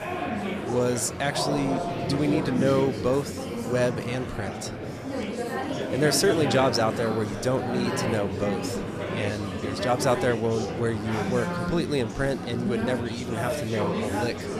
was actually: do we need to know both web and print? And there are certainly jobs out there where you don't need to know both, and there's jobs out there where you will work completely in print, and you would never even have to know a lick